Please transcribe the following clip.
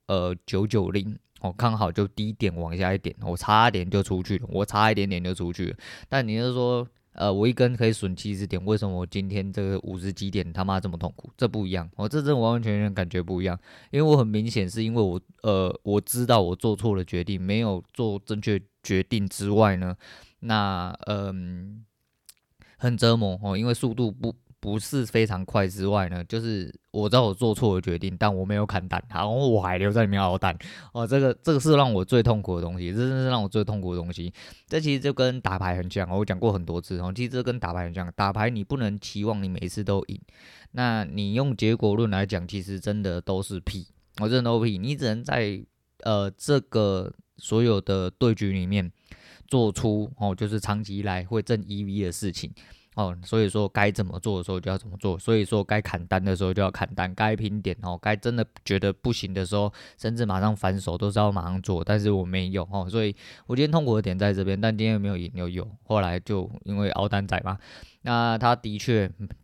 呃九九零，我、哦、看好就低点往下一点，我、哦、差一点就出去了，我差一点点就出去。了，但你是说，呃，我一根可以损七十点，为什么我今天这个五十几点他妈这么痛苦？这不一样，我、哦、这真完完全全感觉不一样，因为我很明显是因为我呃我知道我做错了决定，没有做正确决定之外呢，那嗯。呃很折磨哦，因为速度不不是非常快之外呢，就是我知道我做错了决定，但我没有砍蛋，然后我还留在里面熬蛋哦，这个这个是让我最痛苦的东西，这真是让我最痛苦的东西。这其实就跟打牌很像我讲过很多次哦，其实這跟打牌很像，打牌你不能期望你每次都赢，那你用结果论来讲，其实真的都是屁，我、哦、真的都是屁，你只能在呃这个所有的对局里面。做出哦，就是长期以来会挣 EV 的事情哦，所以说该怎么做的时候就要怎么做，所以说该砍单的时候就要砍单，该拼点哦，该真的觉得不行的时候，甚至马上反手都是要马上做，但是我没有哦，所以我今天痛苦的点在这边，但今天没有赢，诱有，后来就因为熬单仔嘛，那他的确